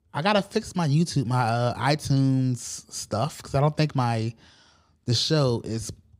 I gotta fix my YouTube, my uh, iTunes stuff because I don't think my the show is